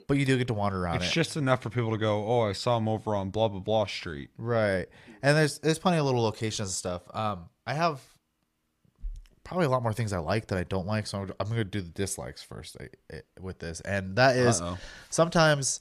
but you do get to wander around it's it. just enough for people to go oh i saw him over on blah blah blah street right and there's there's plenty of little locations and stuff um i have probably a lot more things i like that i don't like so i'm gonna do the dislikes first with this and that is Uh-oh. sometimes